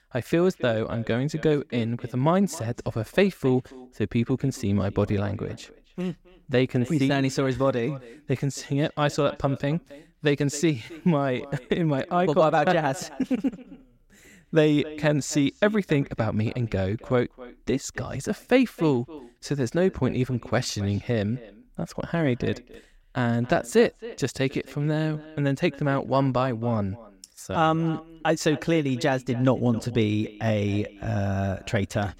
i feel as though i'm going to go in with a mindset of a faithful so people can see my body language mm. they can we see danny saw his body they can see it i saw that pumping they can see my in my icon. Well, What about jazz they can see everything about me and go quote this guy's a faithful so there's no point even questioning him that's what Harry did and that's it just take it from there and then take them out one by one so um I, so clearly jazz did not want to be a uh traitor